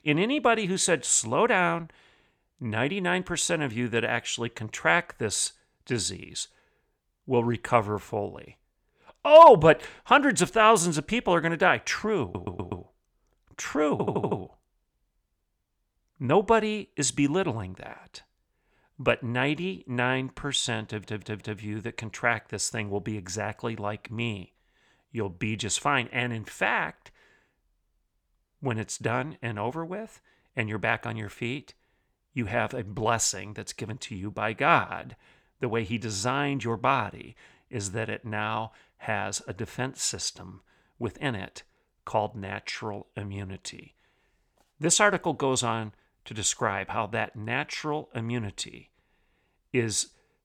in anybody who said slow down 99% of you that actually contract this disease will recover fully Oh, but hundreds of thousands of people are going to die. True. True. Nobody is belittling that. But 99% of you that contract this thing will be exactly like me. You'll be just fine. And in fact, when it's done and over with and you're back on your feet, you have a blessing that's given to you by God. The way He designed your body is that it now. Has a defense system within it called natural immunity. This article goes on to describe how that natural immunity is